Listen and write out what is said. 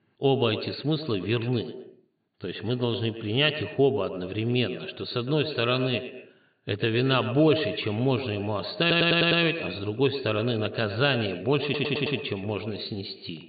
оба эти смысла верны. То есть мы должны принять их оба одновременно, что с одной стороны эта вина больше, чем можно ему оставить, а с другой стороны наказание больше, чем можно снести.